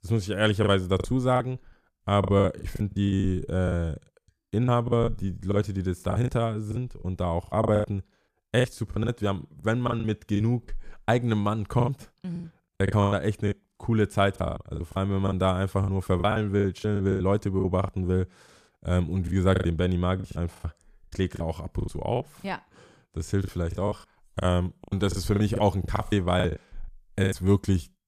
Das muss ich ehrlicherweise dazu sagen. Aber ich finde die äh, Inhaber, die Leute, die jetzt dahinter sind und da auch arbeiten, echt super nett. wir haben Wenn man mit genug eigenem Mann kommt, mhm. äh, kann man da echt eine coole Zeit haben. Also vor allem, wenn man da einfach nur verweilen will, chillen will, Leute beobachten will. Ähm, und wie gesagt, den Benny mag ich einfach. Ich lege da auch ab und zu auf. Ja. Das hilft vielleicht auch. Ähm, und das ist für mich auch ein Kaffee, weil es wirklich,